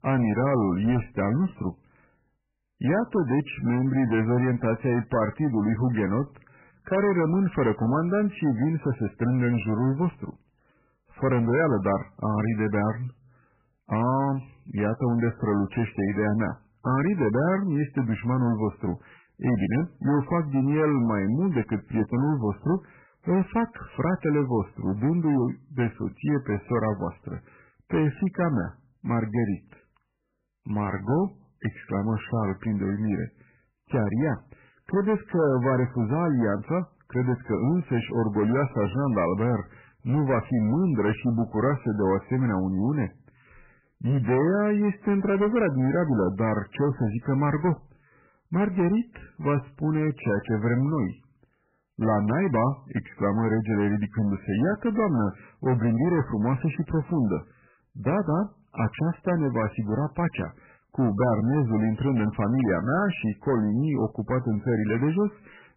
amiralul este al nostru? Iată deci membrii dezorientați partidului Hugenot, care rămân fără comandant și vin să se strângă în jurul vostru. Fără îndoială, dar, Henri de Bern, a, iată unde strălucește ideea mea. Henri de Bern este dușmanul vostru. Ei bine, eu fac din el mai mult decât prietenul vostru, îl fac fratele vostru, dându-i de soție pe sora voastră, pe fica mea, Margherit. Margot? exclamă Charles prin de uimire. Chiar ea? Credeți că va refuza alianța? Credeți că însăși orgolioasa Jean d'Albert nu va fi mândră și bucuroasă de o asemenea uniune? Ideea este într-adevăr admirabilă, dar ce o să zică Margot? Margherit va spune ceea ce vrem noi. La naiba, exclamă regele ridicându-se, iată, doamnă, o gândire frumoasă și profundă. Da, da, aceasta ne va asigura pacea. Cu bernezul intrând în familia mea și colinii ocupat în țările de jos,